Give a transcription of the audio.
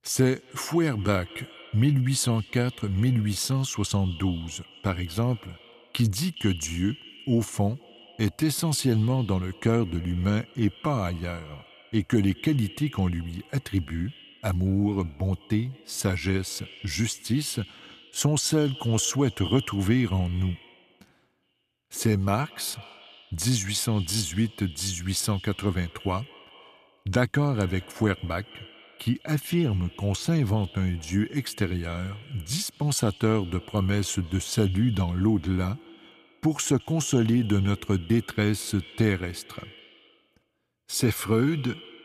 C'est Feuerbach, 1804-1872, par exemple, qui dit que Dieu, au fond, est essentiellement dans le cœur de l'humain et pas ailleurs et que les qualités qu'on lui attribue amour bonté sagesse justice sont celles qu'on souhaite retrouver en nous c'est marx 1818-1883 d'accord avec feuerbach qui affirme qu'on s'invente un dieu extérieur dispensateur de promesses de salut dans l'au-delà pour se consoler de notre détresse terrestre. C'est Freud,